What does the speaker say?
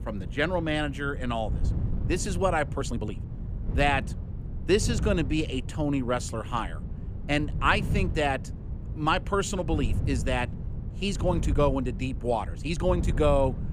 from the general manager and all this. This is what I personally believe that this is going to be a Tony wrestler hire. And I think that my personal belief is that he's going to go into deep waters. He's going to go